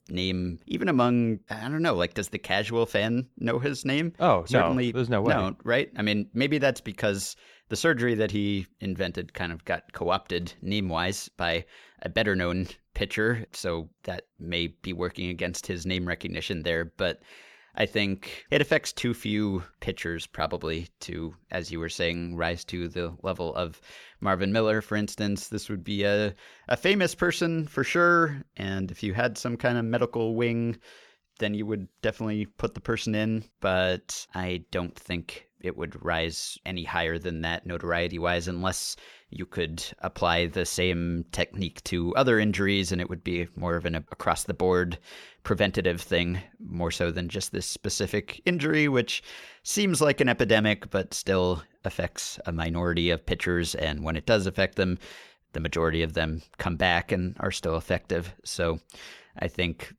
name even among i don't know like does the casual fan know his name oh certainly no. there's no way no, right i mean maybe that's because the surgery that he invented kind of got co-opted name-wise by a better known pitcher so that may be working against his name recognition there but I think it affects too few pitchers, probably, to, as you were saying, rise to the level of Marvin Miller, for instance. This would be a, a famous person for sure. And if you had some kind of medical wing, then you would definitely put the person in. But I don't think. It would rise any higher than that notoriety wise, unless you could apply the same technique to other injuries. And it would be more of an across the board preventative thing, more so than just this specific injury, which seems like an epidemic, but still affects a minority of pitchers. And when it does affect them, the majority of them come back and are still effective. So I think